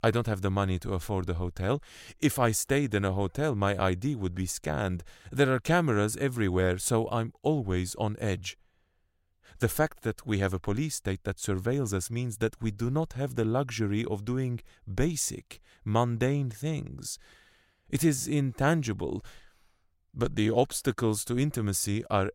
I don't have the money to afford a hotel. If I stayed in a hotel my ID would be scanned. There are cameras everywhere, so I'm always on edge. The fact that we have a police state that surveils us means that we do not have the luxury of doing basic, mundane things. It is intangible. But the obstacles to intimacy are